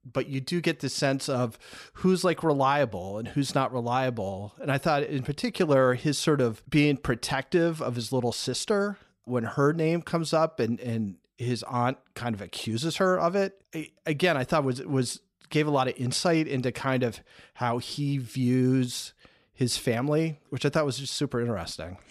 but you do get the sense of who's like reliable and who's not reliable. And I thought, in particular, his sort of being protective of his little sister when her name comes up, and and his aunt kind of accuses her of it. it again, I thought was was. Gave a lot of insight into kind of how he views his family, which I thought was just super interesting.